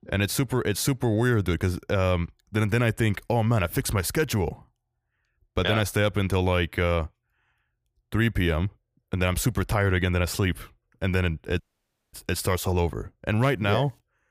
And it's super, it's super weird because, um, then, then I think, oh man, I fixed my schedule, but yeah. then I stay up until like, uh. 3 p.m. and then I'm super tired again. Then I sleep and then it it starts all over. And right now,